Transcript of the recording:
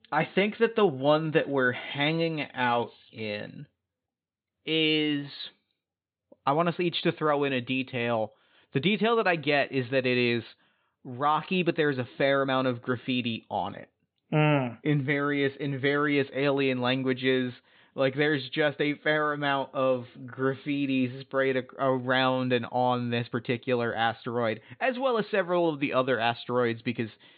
I think that the one that we're hanging out in is i want us each to throw in a detail the detail that i get is that it is rocky but there's a fair amount of graffiti on it mm. in various in various alien languages like there's just a fair amount of graffiti sprayed a- around and on this particular asteroid as well as several of the other asteroids because